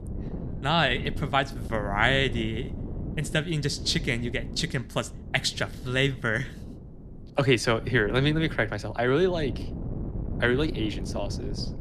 No, it provides variety. Instead of eating just chicken, you get chicken plus extra flavor. Okay, so here, let me let me correct myself. I really like, I really like Asian sauces.